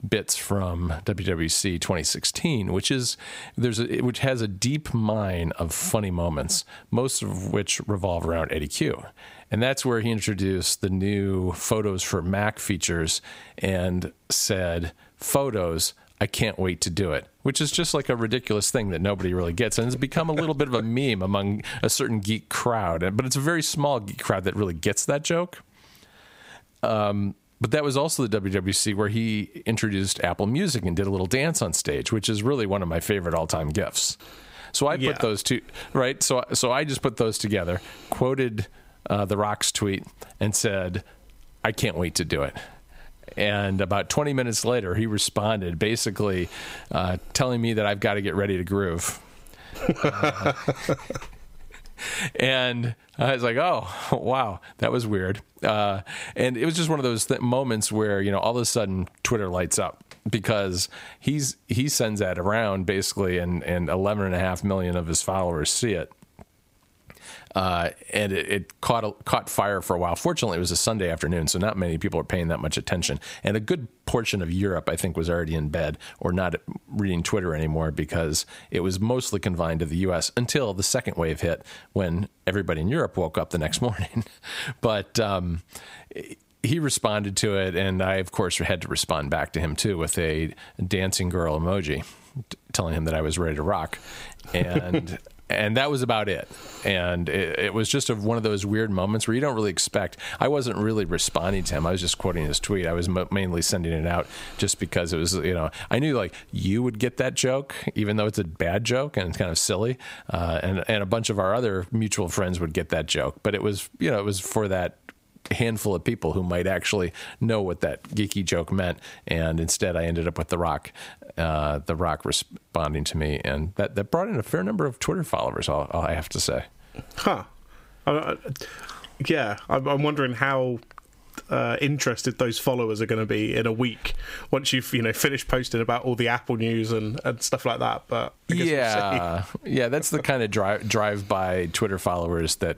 bits from wwc 2016 which is there's a which has a deep mine of funny moments most of which revolve around adq and that's where he introduced the new photos for mac features and said photos i can't wait to do it which is just like a ridiculous thing that nobody really gets and it's become a little bit of a meme among a certain geek crowd but it's a very small geek crowd that really gets that joke um, but that was also the WWC where he introduced Apple Music and did a little dance on stage, which is really one of my favorite all time gifts. So I yeah. put those two, right? So, so I just put those together, quoted uh, the Rock's tweet, and said, I can't wait to do it. And about 20 minutes later, he responded basically uh, telling me that I've got to get ready to groove. uh, and I was like, oh, wow, that was weird. Uh, and it was just one of those th- moments where you know all of a sudden Twitter lights up because he's, he sends that around basically, and and eleven and a half million of his followers see it. Uh, and it, it caught a, caught fire for a while. fortunately, it was a sunday afternoon, so not many people were paying that much attention. and a good portion of europe, i think, was already in bed or not reading twitter anymore because it was mostly confined to the u.s. until the second wave hit, when everybody in europe woke up the next morning. but um, he responded to it, and i, of course, had to respond back to him, too, with a dancing girl emoji t- telling him that i was ready to rock. and and that was about it. And it, it was just a, one of those weird moments where you don't really expect. I wasn't really responding to him. I was just quoting his tweet. I was m- mainly sending it out just because it was, you know, I knew like you would get that joke, even though it's a bad joke and it's kind of silly. Uh, and and a bunch of our other mutual friends would get that joke. But it was, you know, it was for that handful of people who might actually know what that geeky joke meant. And instead, I ended up with the Rock, uh, the Rock responding to me, and that that brought in a fair number of Twitter followers. All, all I have to say. Huh? I, I, yeah, I'm, I'm wondering how uh, interested those followers are going to be in a week once you've you know finished posting about all the Apple news and, and stuff like that. But I guess yeah, yeah, that's the kind of drive drive by Twitter followers that